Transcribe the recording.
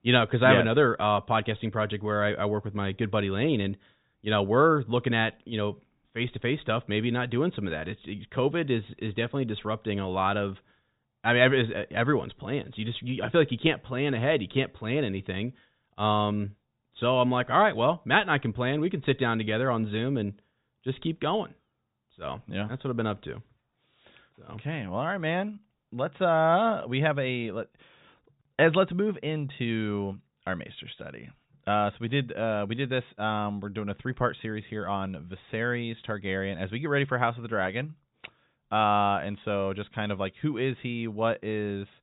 you know, because I have yes. another uh, podcasting project where I, I work with my good buddy Lane, and, you know, we're looking at, you know, Face to face stuff, maybe not doing some of that. It's COVID is, is definitely disrupting a lot of, I mean, everyone's plans. You just, you, I feel like you can't plan ahead, you can't plan anything. Um, so I'm like, all right, well, Matt and I can plan. We can sit down together on Zoom and just keep going. So yeah, that's what I've been up to. So. Okay, well, all right, man. Let's uh, we have a let, as let's move into our master study. Uh, so we did. Uh, we did this. Um, we're doing a three-part series here on Viserys Targaryen as we get ready for House of the Dragon. Uh, and so, just kind of like, who is he? What is